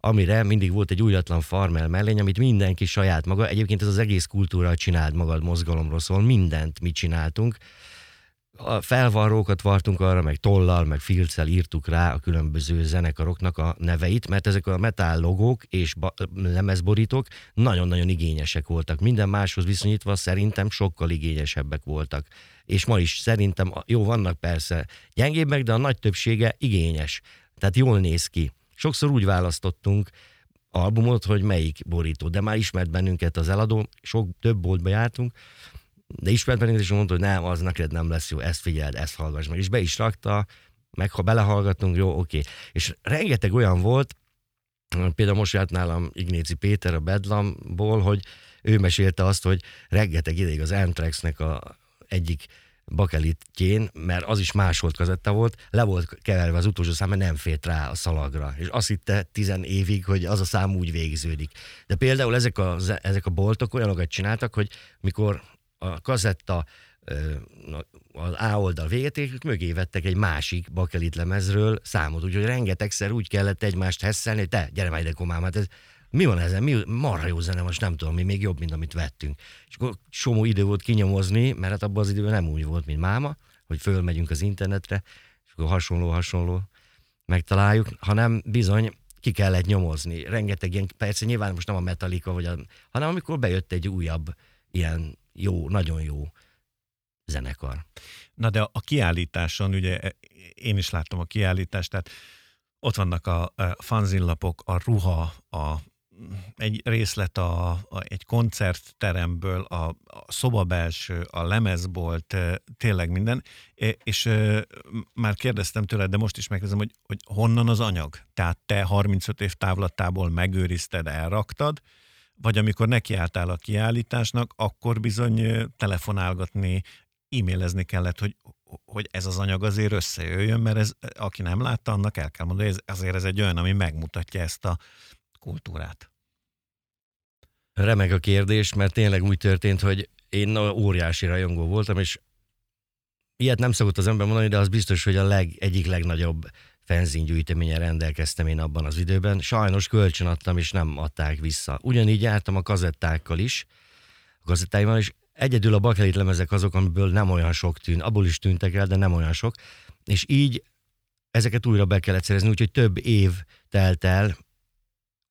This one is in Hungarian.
amire mindig volt egy újatlan farmel mellény, amit mindenki saját maga, egyébként ez az egész kultúra csinált magad mozgalomról, szól mindent mi csináltunk, a felvarrókat vartunk arra, meg tollal, meg filccel írtuk rá a különböző zenekaroknak a neveit, mert ezek a metál logók és ba- lemezborítók nagyon-nagyon igényesek voltak. Minden máshoz viszonyítva szerintem sokkal igényesebbek voltak. És ma is szerintem, jó, vannak persze gyengébbek, de a nagy többsége igényes. Tehát jól néz ki. Sokszor úgy választottunk albumot, hogy melyik borító, de már ismert bennünket az eladó, sok több boltba jártunk, de ismert benne is mondta, hogy nem, az neked nem lesz jó, ezt figyeld, ezt hallgass meg, és be is rakta, meg ha belehallgatunk, jó, oké. Okay. És rengeteg olyan volt, például most járt nálam Ignéci Péter a Bedlamból, hogy ő mesélte azt, hogy rengeteg ideig az Amtrak-nek a egyik bakelitjén, mert az is másolt kazetta volt, le volt keverve az utolsó szám, mert nem fért rá a szalagra. És azt hitte tizen évig, hogy az a szám úgy végződik. De például ezek a, ezek a boltok olyanokat csináltak, hogy mikor a kazetta az A oldal végeték, mögé vettek egy másik bakelit lemezről számot, úgyhogy rengetegszer úgy kellett egymást hesszelni, hogy te, gyere már ide, hát mi van ezen, mi marra jó zene most, nem tudom, mi még jobb, mint amit vettünk. És akkor somó idő volt kinyomozni, mert hát abban az időben nem úgy volt, mint máma, hogy fölmegyünk az internetre, és akkor hasonló-hasonló megtaláljuk, hanem bizony ki kellett nyomozni. Rengeteg ilyen, persze nyilván most nem a Metallica, vagy a, hanem amikor bejött egy újabb ilyen jó, nagyon jó zenekar. Na, de a, a kiállításon, ugye én is láttam a kiállítást, tehát ott vannak a, a fanzillapok, a ruha, a, egy részlet a, a, egy koncertteremből, a, a szobabelső, a lemezbolt, tényleg minden. És, és már kérdeztem tőled, de most is megkérdezem, hogy, hogy honnan az anyag? Tehát te 35 év távlatából megőrizted, elraktad, vagy amikor nekiálltál a kiállításnak, akkor bizony telefonálgatni, e-mailezni kellett, hogy, hogy ez az anyag azért összejöjjön, mert ez, aki nem látta, annak el kell mondani, ez, azért ez egy olyan, ami megmutatja ezt a kultúrát. Remek a kérdés, mert tényleg úgy történt, hogy én óriási rajongó voltam, és ilyet nem szokott az ember mondani, de az biztos, hogy a leg, egyik legnagyobb Fenzinggyűjteménye rendelkeztem én abban az időben, sajnos kölcsönadtam, és nem adták vissza. Ugyanígy jártam a kazettákkal is, a kazettáimmal, is. egyedül a lemezek azok, amiből nem olyan sok tűnt, abból is tűntek el, de nem olyan sok. És így ezeket újra be kellett szerezni, úgyhogy több év telt el,